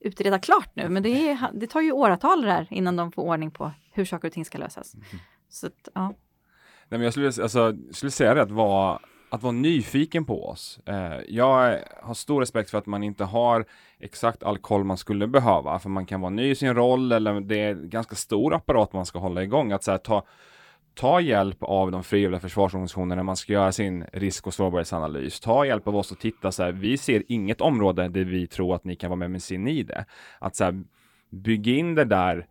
utreda klart nu? Men det, är, det tar ju åratal där innan de får ordning på hur saker och ting ska lösas. Mm-hmm. Så att, ja. Nej men jag skulle, alltså, skulle säga det att vad att vara nyfiken på oss. Jag har stor respekt för att man inte har exakt all koll man skulle behöva. För man kan vara ny i sin roll eller det är ganska stor apparat man ska hålla igång. Att så här, ta, ta hjälp av de frivilliga försvarsorganisationerna när man ska göra sin risk och sårbarhetsanalys. Ta hjälp av oss och titta så här. Vi ser inget område där vi tror att ni kan vara med med sin i det. Att, så här, bygga in det där